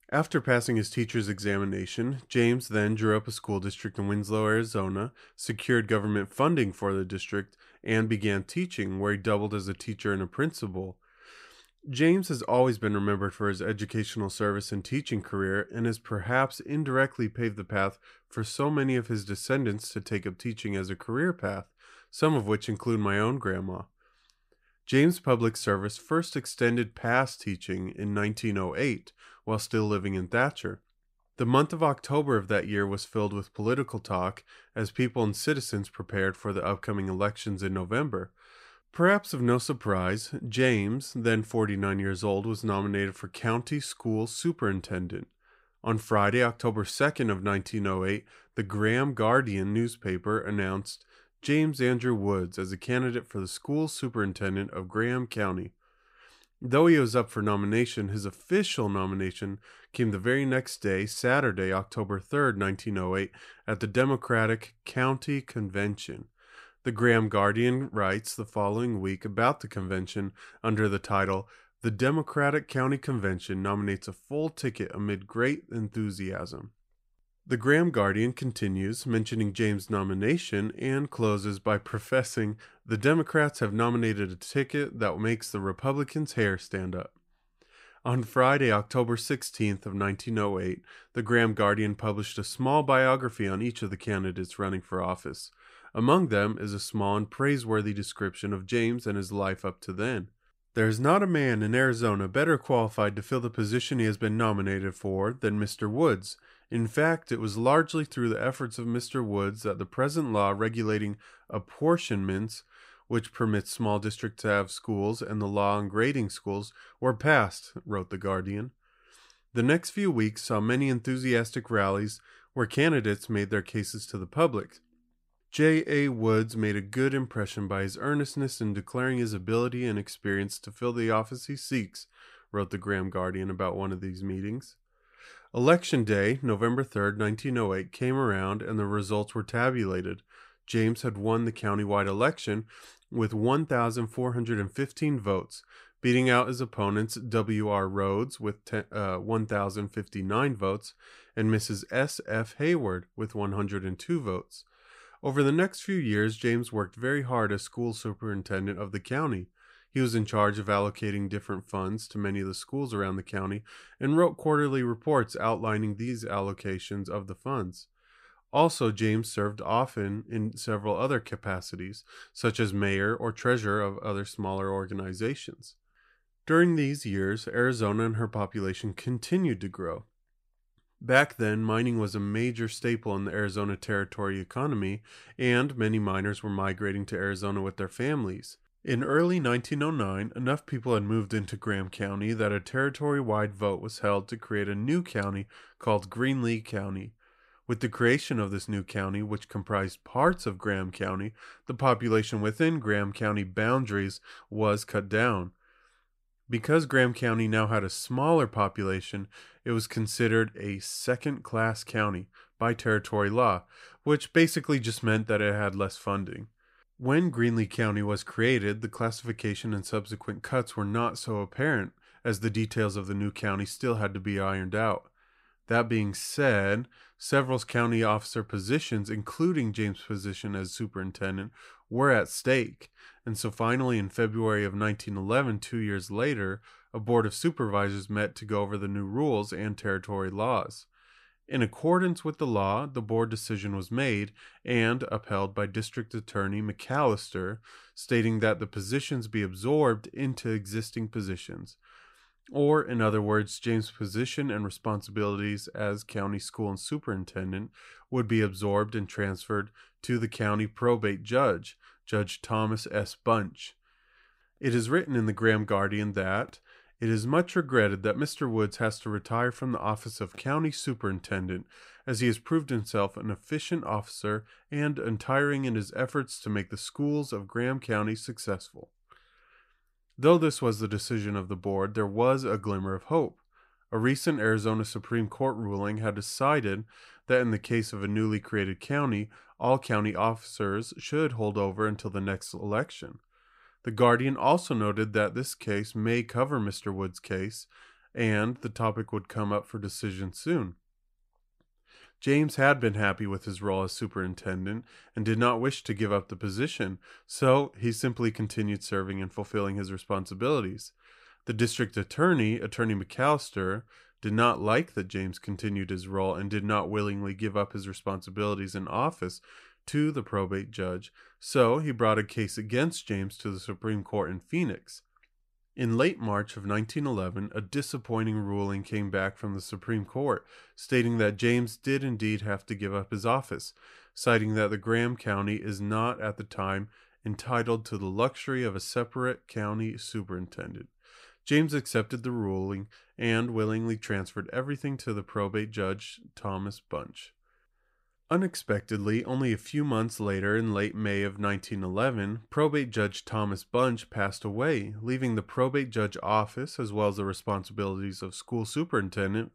After passing his teacher's examination, James then drew up a school district in Winslow, Arizona, secured government funding for the district, and began teaching, where he doubled as a teacher and a principal. James has always been remembered for his educational service and teaching career, and has perhaps indirectly paved the path for so many of his descendants to take up teaching as a career path, some of which include my own grandma. James Public Service first extended past teaching in nineteen o eight while still living in Thatcher. The month of October of that year was filled with political talk as people and citizens prepared for the upcoming elections in November. Perhaps of no surprise. James, then forty-nine years old, was nominated for county school superintendent on Friday, October second of nineteen o eight The Graham Guardian newspaper announced. James Andrew Woods as a candidate for the school superintendent of Graham County. Though he was up for nomination, his official nomination came the very next day, Saturday, October 3, 1908, at the Democratic County Convention. The Graham Guardian writes the following week about the convention under the title The Democratic County Convention Nominates a Full Ticket Amid Great Enthusiasm. The Graham Guardian continues mentioning James' nomination and closes by professing the Democrats have nominated a ticket that makes the Republicans' hair stand up. On Friday, october sixteenth, of nineteen oh eight, the Graham Guardian published a small biography on each of the candidates running for office. Among them is a small and praiseworthy description of James and his life up to then. There is not a man in Arizona better qualified to fill the position he has been nominated for than mister Woods. In fact, it was largely through the efforts of Mr. Woods that the present law regulating apportionments, which permits small districts to have schools, and the law on grading schools were passed, wrote The Guardian. The next few weeks saw many enthusiastic rallies where candidates made their cases to the public. J.A. Woods made a good impression by his earnestness in declaring his ability and experience to fill the office he seeks, wrote The Graham Guardian about one of these meetings. Election day, November third nineteen o eight, came around and the results were tabulated. James had won the countywide election with one thousand four hundred fifteen votes, beating out his opponents W. R. Rhodes with uh, one thousand fifty nine votes and Missus S. F. Hayward with one hundred and two votes. Over the next few years, James worked very hard as school superintendent of the county. He was in charge of allocating different funds to many of the schools around the county and wrote quarterly reports outlining these allocations of the funds. Also, James served often in several other capacities, such as mayor or treasurer of other smaller organizations. During these years, Arizona and her population continued to grow. Back then, mining was a major staple in the Arizona Territory economy, and many miners were migrating to Arizona with their families. In early 1909, enough people had moved into Graham County that a territory wide vote was held to create a new county called Greenlee County. With the creation of this new county, which comprised parts of Graham County, the population within Graham County boundaries was cut down. Because Graham County now had a smaller population, it was considered a second class county by territory law, which basically just meant that it had less funding. When Greenlee County was created, the classification and subsequent cuts were not so apparent as the details of the new county still had to be ironed out. That being said, several county officer positions, including James' position as superintendent, were at stake, and so finally in February of 1911, two years later, a board of supervisors met to go over the new rules and territory laws. In accordance with the law, the board decision was made and upheld by District Attorney McAllister, stating that the positions be absorbed into existing positions. Or, in other words, James' position and responsibilities as county school and superintendent would be absorbed and transferred to the county probate judge, Judge Thomas S. Bunch. It is written in the Graham Guardian that, it is much regretted that Mr. Woods has to retire from the office of county superintendent as he has proved himself an efficient officer and untiring in his efforts to make the schools of Graham County successful. Though this was the decision of the board, there was a glimmer of hope. A recent Arizona Supreme Court ruling had decided that in the case of a newly created county, all county officers should hold over until the next election. The Guardian also noted that this case may cover Mr. Wood's case and the topic would come up for decision soon. James had been happy with his role as superintendent and did not wish to give up the position, so he simply continued serving and fulfilling his responsibilities. The district attorney, Attorney McAllister, did not like that James continued his role and did not willingly give up his responsibilities in office to the probate judge. So, he brought a case against James to the Supreme Court in Phoenix. In late March of 1911, a disappointing ruling came back from the Supreme Court stating that James did indeed have to give up his office, citing that the Graham County is not at the time entitled to the luxury of a separate county superintendent. James accepted the ruling and willingly transferred everything to the probate judge Thomas Bunch. Unexpectedly, only a few months later, in late May of nineteen eleven, probate judge Thomas Bunch passed away, leaving the probate judge office, as well as the responsibilities of school superintendent,